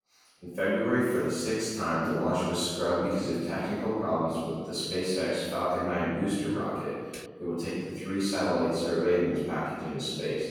In February, for the sixth time, the launch was scrubbed because of technical problems with the SpaceX Falcon 9 booster rocket that will take the three satellite surveillance package into space.